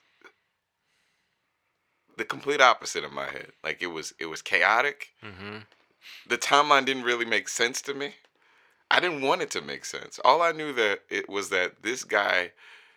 the complete opposite in my head. Like it was it was chaotic. Mhm. The timeline didn't really make sense to me. I didn't want it to make sense. All I knew that it was that this guy